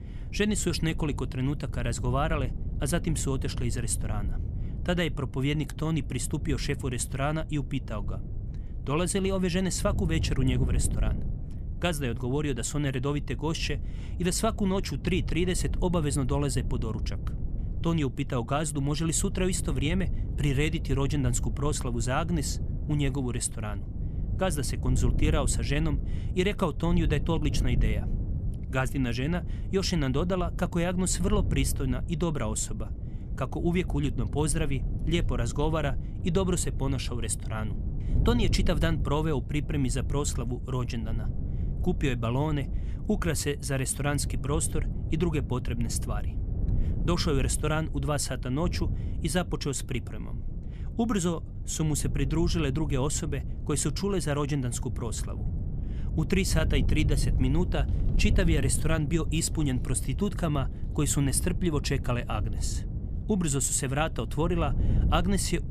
Žene su još nekoliko trenutaka razgovarale, a zatim su otešle iz restorana. Tada je propovjednik Toni pristupio šefu restorana i upitao ga. Dolaze li ove žene svaku večer u njegov restoran? Gazda je odgovorio da su one redovite gošće i da svaku noć u 3.30 obavezno dolaze po doručak. Ton je upitao gazdu može li sutra u isto vrijeme prirediti rođendansku proslavu za Agnes u njegovu restoranu. Gazda se konzultirao sa ženom i rekao Toniju da je to odlična ideja. Gazdina žena još je nadodala kako je Agnos vrlo pristojna i dobra osoba, kako uvijek uljutno pozdravi, lijepo razgovara i dobro se ponaša u restoranu. Toni je čitav dan proveo u pripremi za proslavu rođendana kupio je balone, ukrase za restoranski prostor i druge potrebne stvari. Došao je u restoran u dva sata noću i započeo s pripremom. Ubrzo su mu se pridružile druge osobe koje su čule za rođendansku proslavu. U tri sata i 30 minuta čitav je restoran bio ispunjen prostitutkama koji su nestrpljivo čekale Agnes. Ubrzo su se vrata otvorila, Agnes je